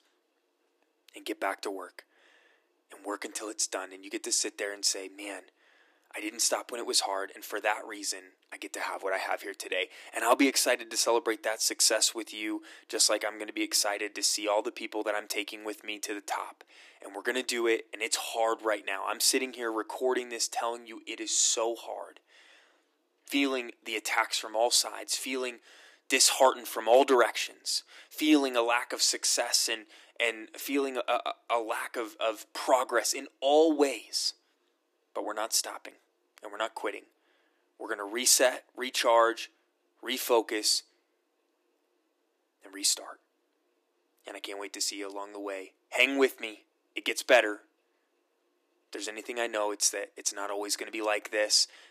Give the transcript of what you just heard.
and get back to work. And work until it's done. And you get to sit there and say, man. I didn't stop when it was hard. And for that reason, I get to have what I have here today. And I'll be excited to celebrate that success with you, just like I'm gonna be excited to see all the people that I'm taking with me to the top. And we're gonna do it, and it's hard right now. I'm sitting here recording this, telling you it is so hard. Feeling the attacks from all sides, feeling disheartened from all directions, feeling a lack of success and, and feeling a, a lack of, of progress in all ways. But we're not stopping, and we're not quitting. We're gonna reset, recharge, refocus, and restart and I can't wait to see you along the way. Hang with me, it gets better. If there's anything I know it's that it's not always gonna be like this,